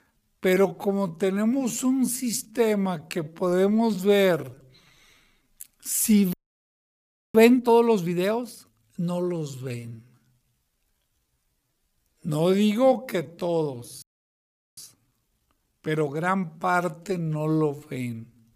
pero como tenemos un sistema que podemos ver, si ven todos los videos, no los ven. No digo que todos, pero gran parte no lo ven.